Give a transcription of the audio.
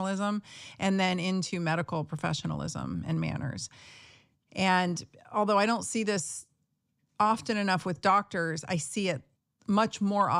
and then into medical professionalism and manners. And although I don't see this often enough with doctors, I see it much more